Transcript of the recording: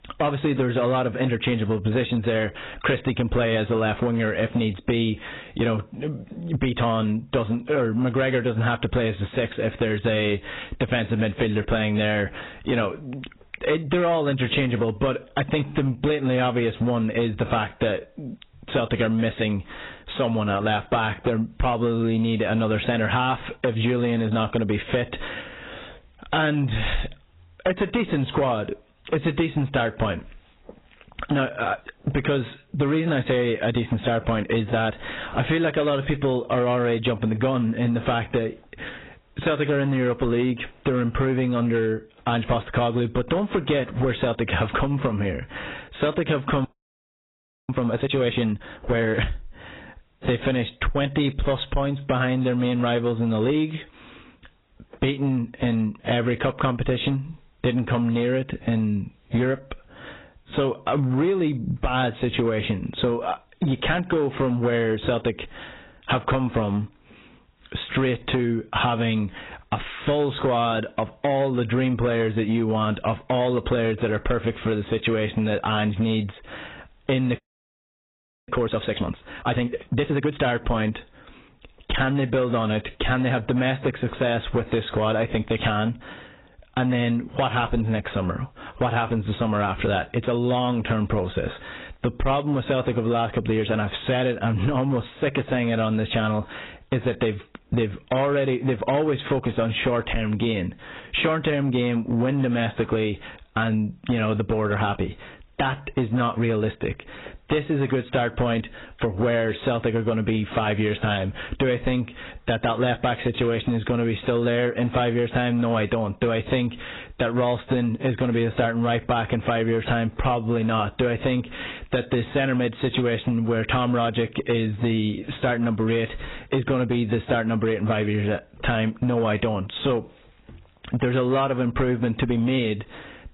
Obviously, there's a lot of interchangeable positions there. Christie can play as a left winger if needs be. You know, Beton doesn't, or McGregor doesn't have to play as a six if there's a defensive midfielder playing there. You know, it, they're all interchangeable, but I think the blatantly obvious one is the fact that Celtic are missing someone at left back. They probably need another centre half if Julian is not going to be fit. And it's a decent squad. It's a decent start point. Now, because the reason I say a decent start point is that I feel like a lot of people are already jumping the gun in the fact that Celtic are in the Europa League. They're improving under Ange Postacoglu, but don't forget where Celtic have come from here. Celtic have come from a situation where they finished twenty plus points behind their main rivals in the league, beaten in every cup competition. Didn't come near it in Europe. So, a really bad situation. So, you can't go from where Celtic have come from straight to having a full squad of all the dream players that you want, of all the players that are perfect for the situation that Ange needs in the course of six months. I think this is a good start point. Can they build on it? Can they have domestic success with this squad? I think they can. And then what happens next summer? What happens the summer after that? It's a long-term process. The problem with Celtic over the last couple of years, and I've said it, I'm almost sick of saying it on this channel, is that they've they've already they've always focused on short-term gain, short-term gain, win domestically, and you know the board are happy. That is not realistic. This is a good start point for where Celtic are going to be five years time. Do I think? that that left back situation is going to be still there in 5 years time no i don't do i think that Ralston is going to be the starting right back in 5 years time probably not do i think that the center mid situation where Tom Rojic is the starting number 8 is going to be the start number 8 in 5 years time no i don't so there's a lot of improvement to be made